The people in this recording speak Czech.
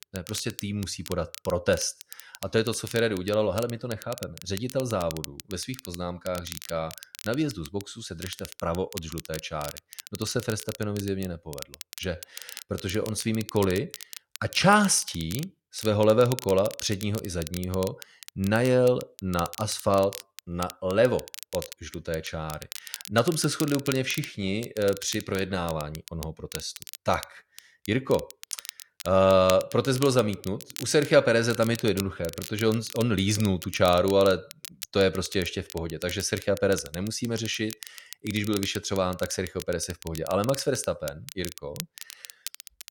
Ne, prostě tým musí podat protest. A to je to, co Ferrari udělalo. Hele, my to nechápeme. Ředitel závodu ve svých poznámkách říká, na vjezdu z boxu se držte vpravo od žluté čáry. No to se Verstappenovi zjevně nepovedlo, že? Protože on svými koly a částí svého levého kola, předního i zadního, najel na asfalt na levo od žluté čáry. Na tom se shodli úplně všichni při projednávání onoho protestu. Tak, Jirko, Uh, protest byl zamítnut. U Serchia Pereze tam je to jednoduché, protože on, on líznul tu čáru, ale to je prostě ještě v pohodě. Takže Serchia Pereze nemusíme řešit, i když byl vyšetřován, tak Serchio Perez je v pohodě. Ale Max Verstappen, Jirko,